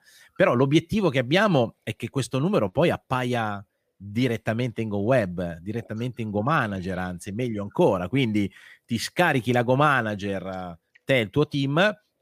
però l'obiettivo che abbiamo è che questo numero poi appaia direttamente in GoWeb, direttamente in GoManager, anzi, meglio ancora. Quindi ti scarichi la GoManager. Il tuo team